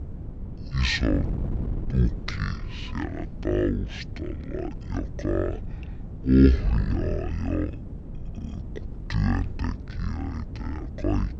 iso tuki siellä taustalla, joka ohjaa jo työntekijöitä ja